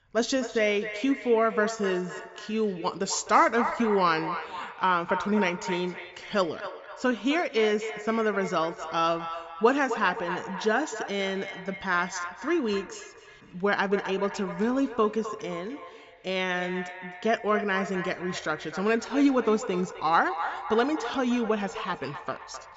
Let's just say Q4 versus Q1, the start of Q1 um, for 2019, killer. So here is some of the results of what has happened just in the past three weeks where I've been able to really focus in. And get organized and get restructured. So, I'm gonna tell you what those things are, but let me tell you what has happened first.